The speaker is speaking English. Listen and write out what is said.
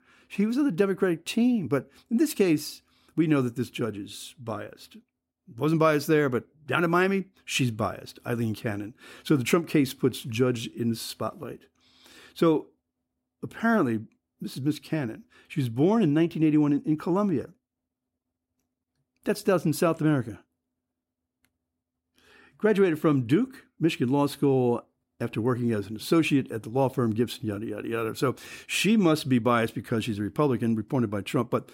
She was on the Democratic team. But in this case, we know that this judge is biased. Wasn't biased there, but down in Miami, she's biased. Eileen Cannon. So the Trump case puts judge in the spotlight. So apparently, this is miss Cannon. She was born in 1981 in, in Colombia. That's down in South America graduated from duke michigan law school after working as an associate at the law firm gibson yada yada yada so she must be biased because she's a republican reported by trump but